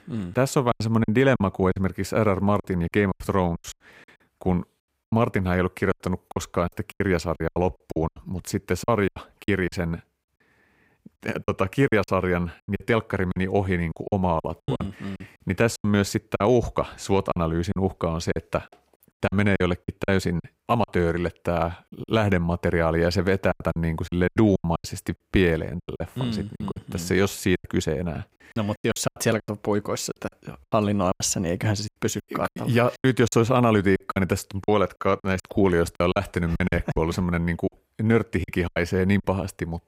Tässä on vähän semmoinen dilemma kuin esimerkiksi RR Martin ja Game of Thrones, kun Martinhan ei ollut kirjoittanut koskaan sitä kirjasarjaa loppuun, mutta sitten sarja kiri sen tota, kirjasarjan ja telkkari meni ohi niin kuin omaa latuaan. Mm, mm. Niin tässä on myös tämä uhka, SWOT-analyysin uhka on se, että tämä menee jollekin täysin amatöörille tämä lähdemateriaali ja se vetää tämän niin kuin duumaisesti pieleen tälle jos mm, niin mm. siitä kyse enää. No mutta jos sä oot siellä kato poikoissa että hallinnoimassa, niin eiköhän se sitten pysy kartalla. Ja, ja nyt jos olisi analytiikkaa, niin tästä puolet näistä kuulijoista on lähtenyt menee, kun on ollut nörttihiki haisee niin pahasti,